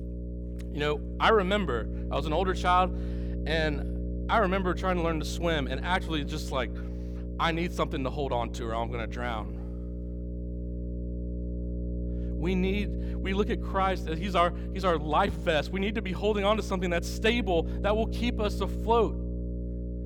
You know, I remember I was an older child, and I remember trying to learn to swim, and actually just like, I need something to hold on to or I'm gonna drown. We need, we look at Christ as He's our He's our life vest. We need to be holding on to something that's stable that will keep us afloat.